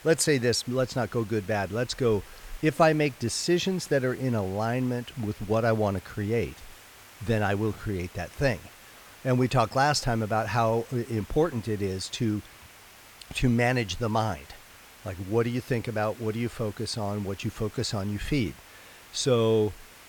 let's say this let's not go good bad let's go if i make decisions that are in alignment with what i want to create then i will create that thing and we talked last time about how important it is to to manage the mind like what do you think about what do you focus on what you focus on you feed so